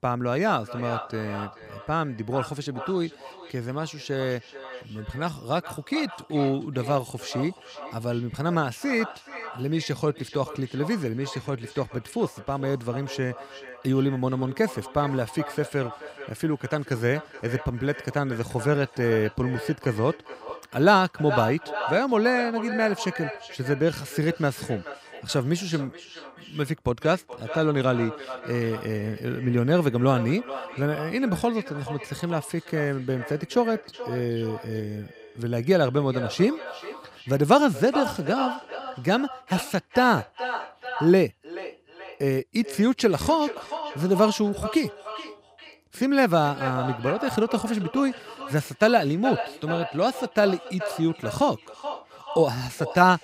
לא היה, זאת אומרת, פעם דיברו על חופש הביטוי, כי זה משהו שמבחינה רק חוקית הוא דבר חופשי, אבל מבחינה מעשית, למי שיכולת לפתוח כלי טלוויזיה, למי שיכולת לפתוח בית דפוס, פעם היו דברים ש... היו עולים המון המון כסף. פעם להפיק ספר, אפילו קטן כזה, איזה פמפלט קטן, איזה חוברת אה, פולמוסית כזאת, עלה כמו בית, והיום עולה נגיד 100,000 שקל, שזה בערך עשירית מהסכום. עכשיו, מישהו שמפיק פודקאסט, אתה לא נראה לי אה, אה, מיליונר וגם לא אני, והנה, בכל זאת, אנחנו מצליחים להפיק אה, באמצעי תקשורת אה, אה, ולהגיע להרבה מאוד אנשים. והדבר הזה, דרך אגב, גם הסתה לאי-ציות אה, של החוק, זה דבר שהוא חוקי. שים לב, המגבלות היחידות על חופש ביטוי זה הסתה לאלימות. זאת אומרת, לא הסתה לאי-ציות לחוק, או הסתה